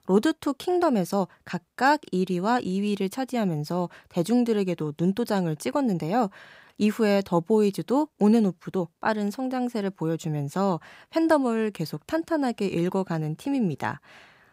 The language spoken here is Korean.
로드투 킹덤에서 각각 1위와 2위를 차지하면서 대중들에게도 눈도장을 찍었는데요. 이후에 더보이즈도 온앤오프도 빠른 성장세를 보여주면서 팬덤을 계속 탄탄하게 읽어가는 팀입니다.